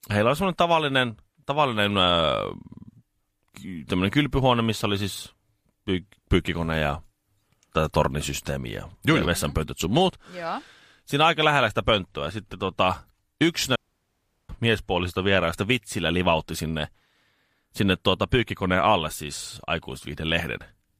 heillä oli semmoinen tavallinen, tavallinen äh, kylpyhuone, missä oli siis ja tätä tornisysteemiä mm-hmm. ja, ja sun muut. Joo. Siinä aika lähellä sitä pönttöä. Sitten tuota, yksi näistä miespuolisista vieraista vitsillä livautti sinne, sinne tuota pyykkikoneen alle siis aikuisviiden lehden.